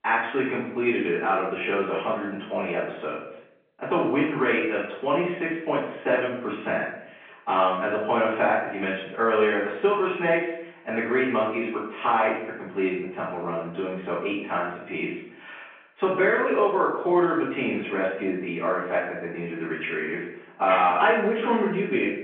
actually completed it out of the show's 120 episodes that's a win rate of 26.7% um, as a point of fact as you mentioned earlier the silver snakes and the green monkeys were tied for completing the temple run doing so eight times apiece so, barely over a quarter of the teams rescued the artifact that they needed to retrieve. Uh, I, which one would you be?